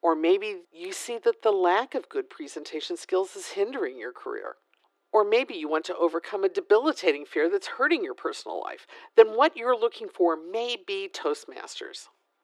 Or maybe you see that the lack of good presentation skills is hindering your career. Or maybe you want to overcome a debilitating fear that's hurting your personal life. Then what you're looking for may be Toastmasters.